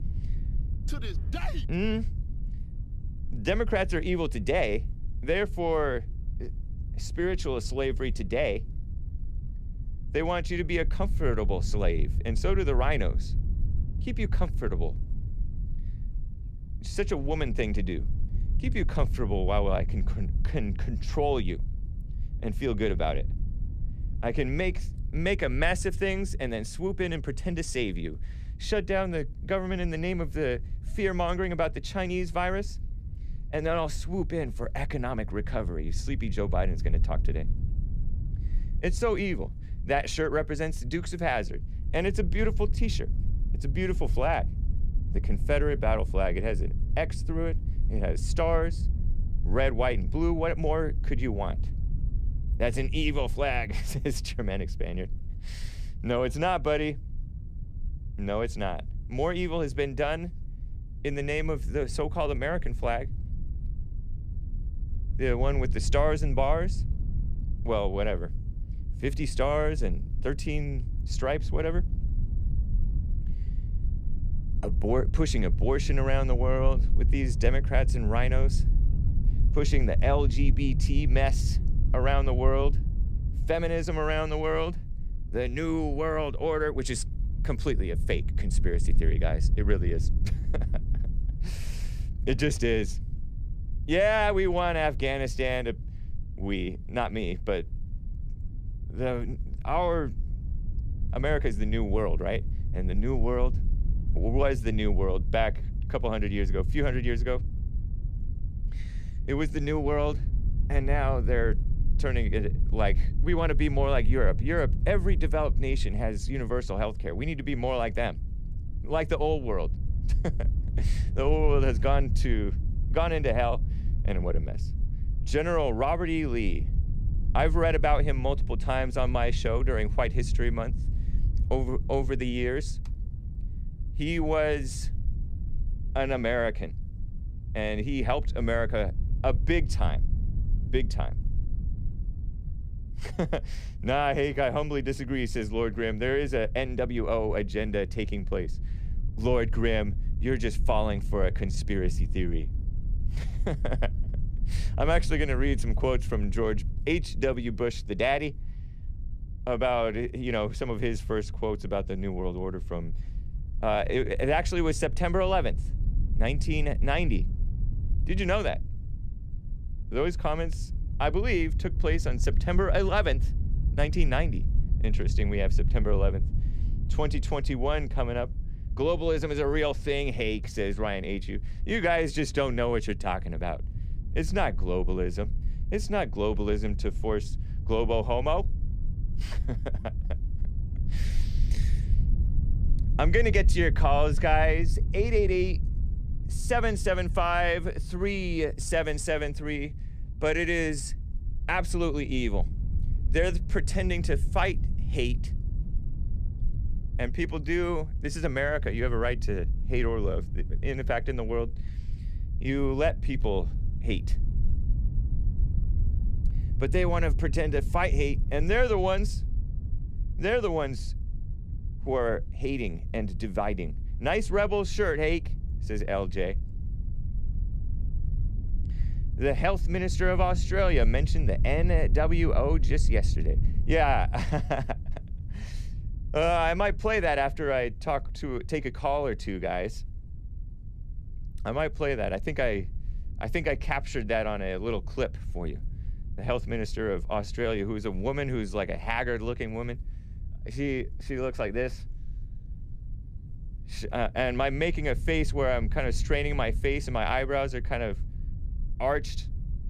To this day? Mm. Democrats are evil today, therefore, spiritual slavery today they want you to be a comfortable slave and so do the rhinos keep you comfortable it's such a woman thing to do keep you comfortable while i can, con- can control you and feel good about it i can make, make a mess of things and then swoop in and pretend to save you shut down the government in the name of the fear mongering about the chinese virus and then i'll swoop in for economic recovery sleepy joe biden's going to talk today it's so evil. that shirt represents the dukes of hazard. and it's a beautiful t-shirt. it's a beautiful flag. the confederate battle flag. it has an x through it. it has stars. red, white, and blue. what more could you want? that's an evil flag, says germanic spaniard. no, it's not, buddy. no, it's not. more evil has been done in the name of the so-called american flag. the one with the stars and bars? well, whatever. 50 stars and 13 stripes, whatever. Abor- pushing abortion around the world with these Democrats and rhinos. Pushing the LGBT mess around the world. Feminism around the world. The New World Order, which is completely a fake conspiracy theory, guys. It really is. it just is. Yeah, we want Afghanistan to. We, not me, but. The, our america is the new world right and the new world was the new world back a couple hundred years ago a few hundred years ago it was the new world and now they're turning it like we want to be more like europe europe every developed nation has universal health care we need to be more like them like the old world the old world has gone to gone into hell and what a mess general robert e lee I've read about him multiple times on my show during White History Month over, over the years. He was an American and he helped America a big time, big time. nah, hey, I humbly disagree, says Lord Grimm. There is a NWO agenda taking place. Lord Grimm, you're just falling for a conspiracy theory. I'm actually going to read some quotes from George H.W. Bush, the daddy, about, you know, some of his first quotes about the New World Order from, uh, it, it actually was September 11th, 1990. Did you know that? Those comments, I believe, took place on September 11th, 1990. Interesting, we have September 11th, 2021 coming up. Globalism is a real thing, Hake, says Ryan H.U. You, you guys just don't know what you're talking about. It's not globalism. It's not globalism to force Globo Homo. I'm going to get to your calls, guys. 888 775 3773. But it is absolutely evil. They're pretending to fight hate. And people do. This is America. You have a right to hate or love. In fact, in the world, you let people hate but they want to pretend to fight hate and they're the ones they're the ones who are hating and dividing nice rebel shirt hake says lj the health minister of australia mentioned the nwo just yesterday yeah uh, i might play that after i talk to take a call or two guys i might play that i think i i think i captured that on a little clip for you the health minister of australia who's a woman who's like a haggard looking woman she, she looks like this she, uh, and my making a face where i'm kind of straining my face and my eyebrows are kind of arched